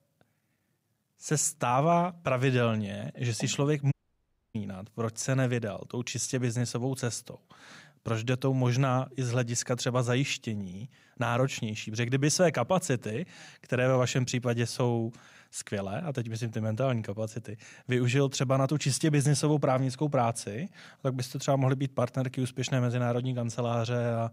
se stává pravidelně, že si člověk musí připomínat, proč se nevydal tou čistě biznisovou cestou. Proč jde to možná i z hlediska třeba zajištění náročnější? Protože kdyby své kapacity, které ve vašem případě jsou skvělé, a teď myslím ty mentální kapacity, využil třeba na tu čistě biznisovou právnickou práci, tak byste třeba mohli být partnerky úspěšné mezinárodní kanceláře a,